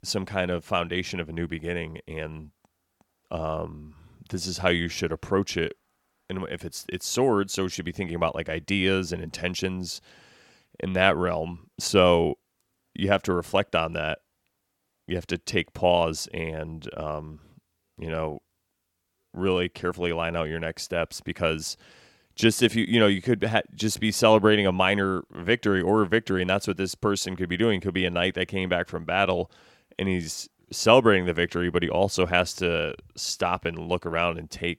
some kind of foundation of a new beginning, and um, this is how you should approach it. And if it's it's swords, so we should be thinking about like ideas and intentions in that realm. So you have to reflect on that. You have to take pause, and um, you know. Really carefully line out your next steps because just if you, you know, you could ha- just be celebrating a minor victory or victory, and that's what this person could be doing. Could be a knight that came back from battle and he's celebrating the victory, but he also has to stop and look around and